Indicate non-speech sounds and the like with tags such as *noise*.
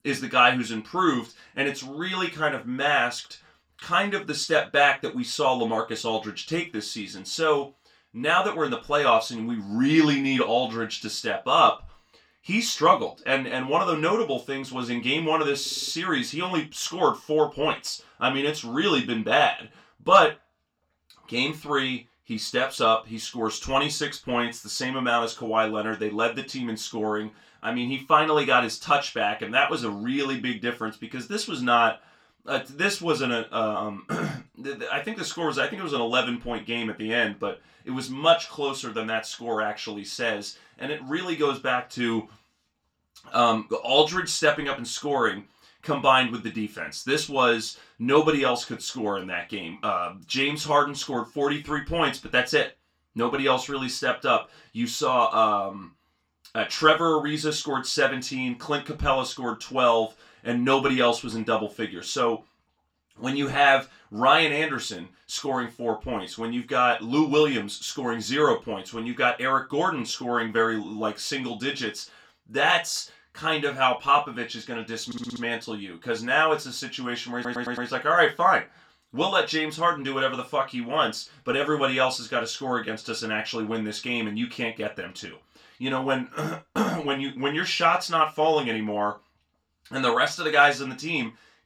is the guy who's improved, and it's really kind of masked kind of the step back that we saw LaMarcus Aldridge take this season. So now that we're in the playoffs and we really need Aldridge to step up, he struggled, and and one of the notable things was in game one of this series he only scored four points. I mean, it's really been bad, but game three. He steps up. He scores 26 points, the same amount as Kawhi Leonard. They led the team in scoring. I mean, he finally got his touch back, and that was a really big difference because this was not. Uh, this wasn't um, *clears throat* a. I think the score was. I think it was an 11-point game at the end, but it was much closer than that score actually says. And it really goes back to um, Aldridge stepping up and scoring. Combined with the defense. This was nobody else could score in that game. Uh, James Harden scored 43 points, but that's it. Nobody else really stepped up. You saw um, uh, Trevor Ariza scored 17, Clint Capella scored 12, and nobody else was in double figures. So when you have Ryan Anderson scoring four points, when you've got Lou Williams scoring zero points, when you've got Eric Gordon scoring very, like, single digits, that's. Kind of how Popovich is going to dismantle you, because now it's a situation where he's like, all right, fine, we'll let James Harden do whatever the fuck he wants, but everybody else has got to score against us and actually win this game, and you can't get them to. You know, when *clears throat* when you when your shots not falling anymore, and the rest of the guys in the team